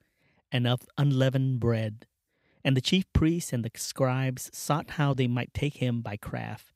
and of unleavened bread, and the chief priests and the scribes sought how they might take him by craft